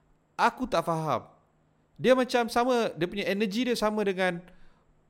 aku tak faham dia macam sama dia punya energi dia sama dengan